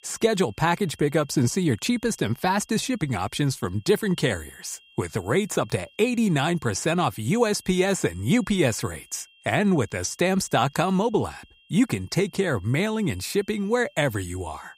Schedule package pickups and see your cheapest and fastest shipping options from different carriers with rates up to 89% off USPS and UPS rates and with the Stamps.com mobile app. You can take care of mailing and shipping wherever you are.